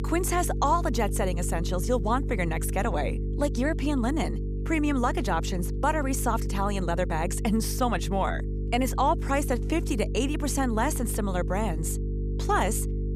Quince has all the jet-setting essentials you'll want for your next getaway, like European linen, premium luggage options, buttery soft Italian leather bags, and so much more. And is all priced at 50 to 80 percent less than similar brands. Plus,